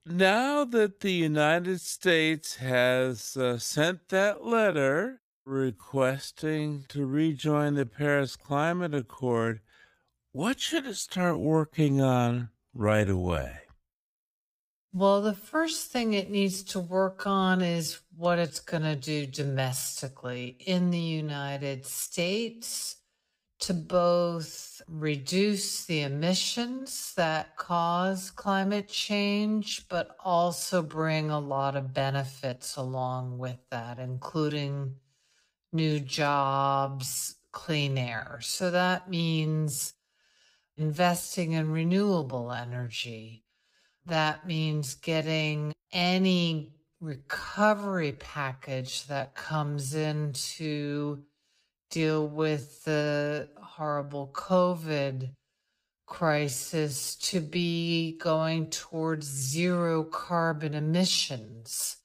now that the United States has sent that letter requesting to rejoin the Paris Climate Accord, what should it start working on right away? Well, the first thing it needs to work on is what it's going to do domestically in the United States to both reduce the emissions that cause climate change, but also bring a lot of benefits along with that, including new jobs, clean air. So that means investing in renewable energy. That means getting any recovery package that comes in to deal with the horrible COVID crisis to be going towards zero carbon emissions.